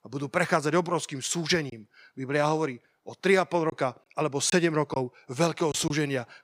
A budú prechádzať obrovským súžením. Biblia hovorí o 3,5 roka alebo 7 rokov veľkého súženia,